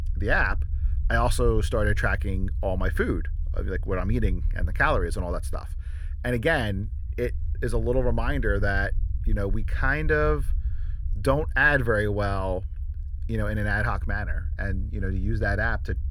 the app, i also started tracking all my food like what i'm eating and the calories and all that stuff and again it is a little reminder that you know we kind of don't add very well you know in an ad hoc manner and you know to use that app to,